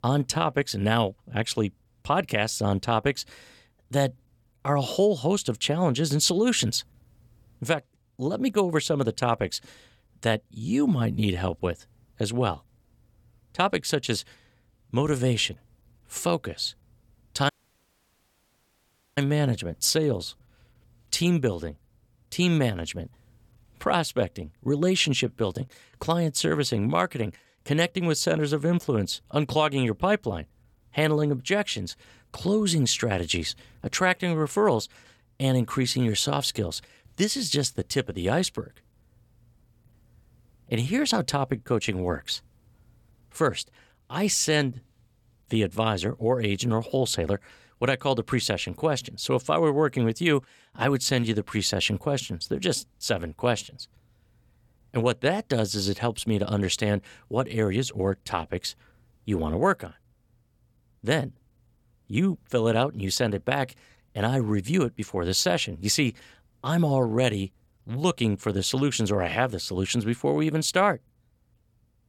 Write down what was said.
on topics, and now actually podcasts on topics that are a whole host of challenges and solutions. In fact, let me go over some of the topics that you might need help with as well. Topics such as motivation, focus, time management, sales, team building, team management, prospecting, relationship building, client servicing, marketing connecting with centers of influence, unclogging your pipeline, handling objections, closing strategies, attracting referrals and increasing your soft skills. This is just the tip of the iceberg. And here's how topic coaching works. First, I send the advisor or agent or wholesaler what I call the pre-session questions. So if I were working with you, I would send you the pre-session questions. They're just seven questions and what that does is it helps me to understand what areas or topics you want to work on. Then, you fill it out and you send it back and I review it before the session. You see, I'm already looking for the solutions or I have the solutions before we even start.